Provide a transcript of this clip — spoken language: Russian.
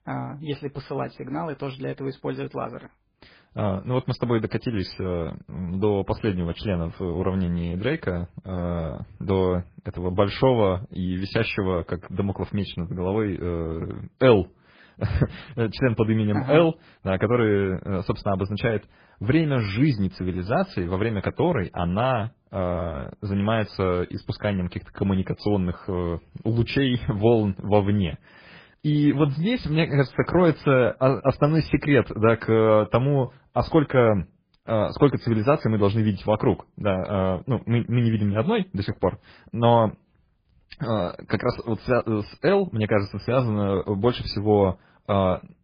если посылать сигналы, тоже для этого использовать лазеры. Uh, ну вот мы с тобой докатились uh, до последнего члена в uh, уравнении Дрейка, uh, до этого большого и висящего, как дамоклов меч над головой, uh, L, член под именем uh-huh. L, uh, который, собственно, обозначает время жизни цивилизации, во время которой она uh, занимается испусканием каких-то коммуникационных uh, лучей, волн вовне. И вот здесь, мне кажется, кроется основной секрет да, к тому, а сколько, сколько цивилизаций мы должны видеть вокруг. Да. Ну, мы, мы не видим ни одной до сих пор, но как раз вот с L, мне кажется, связано больше всего